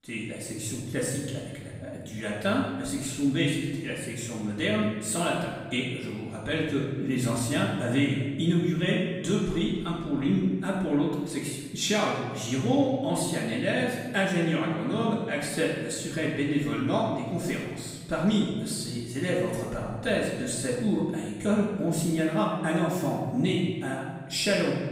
la section classique avec la, du latin. La section B, c'était la section moderne sans latin. Et je vous rappelle que les anciens avaient inauguré deux prix, un pour l'une, un pour l'autre section. Charles Giraud, ancien élève, ingénieur agronome, accepte d'assurer bénévolement des conférences. Parmi ses élèves entre parenthèses de cette cour à école, on signalera un enfant né à. Chalon en